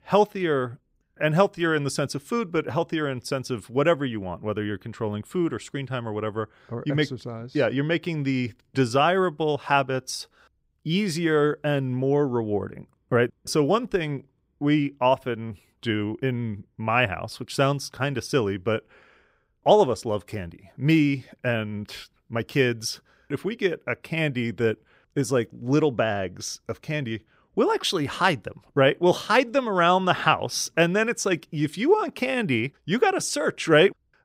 healthier and healthier in the sense of food, but healthier in the sense of whatever you want, whether you're controlling food or screen time or whatever. Or you exercise. Make, yeah. You're making the desirable habits easier and more rewarding, right? So, one thing we often do in my house, which sounds kind of silly, but all of us love candy, me and my kids. If we get a candy that is like little bags of candy, We'll actually hide them, right? We'll hide them around the house. And then it's like, if you want candy, you got to search, right?